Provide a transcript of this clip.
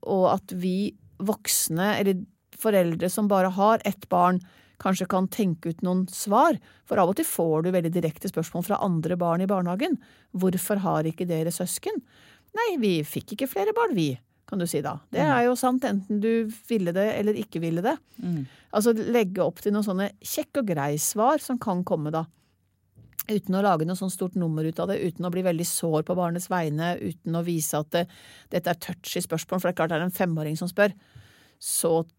og at vi voksne, eller foreldre som bare har ett barn, kanskje kan tenke ut noen svar. For av og til får du veldig direkte spørsmål fra andre barn i barnehagen. 'Hvorfor har ikke dere søsken?' 'Nei, vi fikk ikke flere barn, vi', kan du si da. Det er jo sant, enten du ville det eller ikke ville det. Mm. Altså legge opp til noen sånne kjekke og greie svar som kan komme da. Uten å lage noe sånt stort nummer ut av det, uten å bli veldig sår på barnets vegne, uten å vise at det, dette er touchy spørsmål, for det er klart det er en femåring som spør, så,